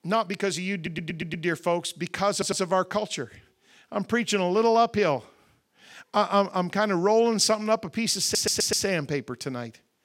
not because of you, dear folks, because of our culture. I'm preaching a little uphill. I'm kind of rolling something up a piece of sandpaper tonight